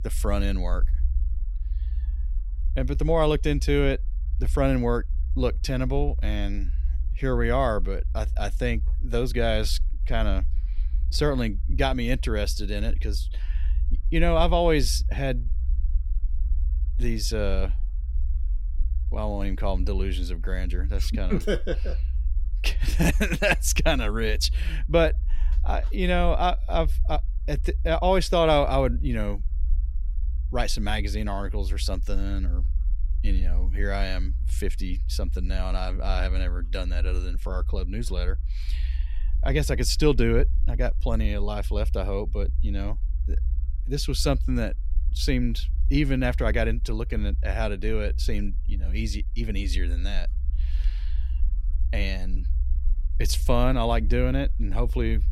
the front end work. And, but the more I looked into it, the front end work looked tenable and here we are. But I, th- I think those guys kind of certainly got me interested in it because, you know, I've always had these, uh, well, I won't even call them delusions of grandeur. That's kind of, that's kind of rich, but I, uh, you know, I, I've I, I th- I always thought I, I would, you know, Write some magazine articles or something, or and, you know, here I am, fifty something now, and I I haven't ever done that other than for our club newsletter. I guess I could still do it. I got plenty of life left, I hope. But you know, th- this was something that seemed even after I got into looking at how to do it, seemed you know easy, even easier than that. And it's fun. I like doing it, and hopefully